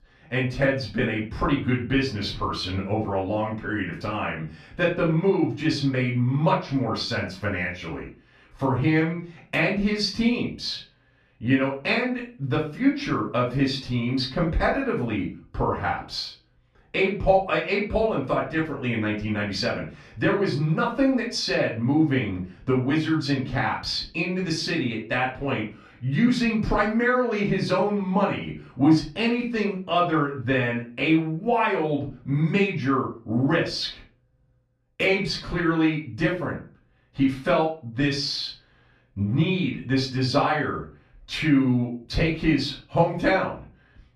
And Ted's been a pretty good business person over a long period of time. That the move just made much more sense financially for him and his teams, you know, and the future of his teams competitively, perhaps. Abe, Pol- Abe Poland thought differently in 1997. There was nothing that said moving the Wizards and Caps into the city at that point, using primarily his own money, was anything other than a wild, major risk. Abe's clearly different. He felt this need, this desire to take his hometown.